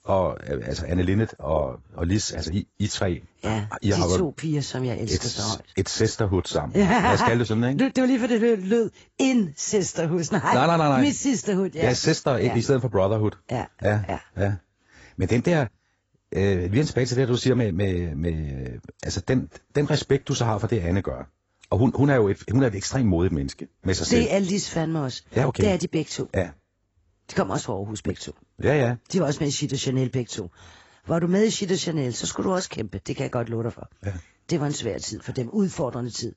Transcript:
og, altså Anne Linnet og, og Lis, altså I, I, tre. Ja, I, I de har to piger, som jeg elsker et, så højt. Et sesterhud sammen. ja. Jeg skal det sådan, ikke? Det var lige for det lød en sesterhud. Nej nej, nej, nej, nej, Mit sisterhood, ja. sester ja, sister, et, ja. i stedet for brotherhood. Ja, ja, ja. ja. Men den der... Øh, vi er tilbage til det, du siger med med, med... med, altså, den, den respekt, du så har for det, Anne gør. Og hun, hun er jo et, hun er ekstremt modigt menneske med sig det selv. Det er altså fandme også. Ja, okay. Det er de begge to. Ja. De kommer også fra Aarhus begge to. Ja, ja. De var også med i Chita Chanel begge to. Var du med i Chita Chanel, så skulle du også kæmpe. Det kan jeg godt love dig for. Ja. Det var en svær tid for dem. Udfordrende tid.